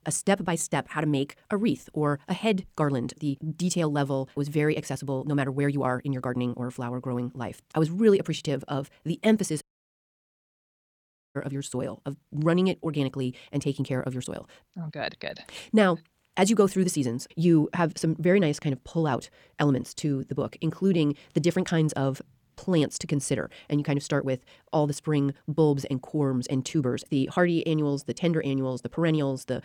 a step by step how to make a wreath or a head. Garland, the detail level was very accessible no matter where you are in your gardening or flower growing life. I was really appreciative of the emphasis care of your soil, of running it organically and taking care of your soil. Oh, good, good. Now, as you go through the seasons, you have some very nice kind of pull out. Elements to the book, including the different kinds of plants to consider. And you kind of start with all the spring bulbs and corms and tubers, the hardy annuals, the tender annuals, the perennials, the